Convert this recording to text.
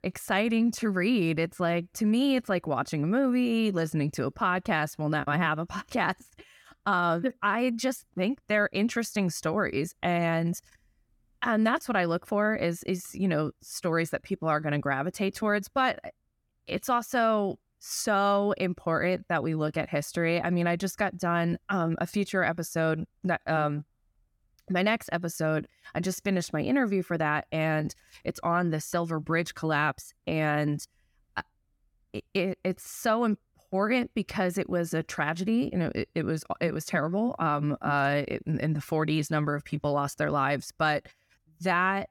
exciting to read. It's like to me it's like watching a movie, listening to a podcast. Well, now I have a podcast. Um uh, I just think they're interesting stories and and that's what I look for is is you know stories that people are going to gravitate towards, but it's also so important that we look at history. I mean, I just got done um a future episode that um my next episode. I just finished my interview for that, and it's on the Silver Bridge collapse. And it, it it's so important because it was a tragedy. You know, it, it was it was terrible. Um, uh, it, in the forties, number of people lost their lives. But that